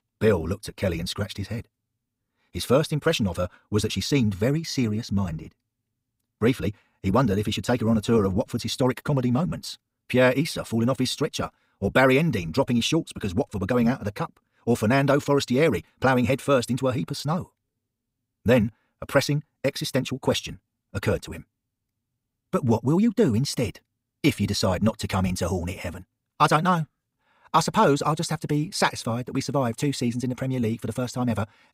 Bill looked at Kelly and scratched his head. His first impression of her was that she seemed very serious minded. Briefly, he wondered if he should take her on a tour of Watford's historic comedy moments Pierre Issa falling off his stretcher, or Barry Endine dropping his shorts because Watford were going out of the cup, or Fernando Forestieri ploughing headfirst into a heap of snow. Then a pressing existential question occurred to him. But what will you do instead? If you decide not to come into Hornet Heaven? I don't know. I suppose I'll just have to be satisfied that we survived two seasons in the Premier League for the first time ever,